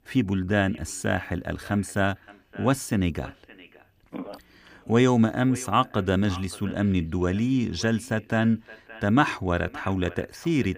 في بلدان الساحل الخمسة والسنغال ويوم أمس عقد مجلس الأمن الدولي جلسة تمحورت حول تأثير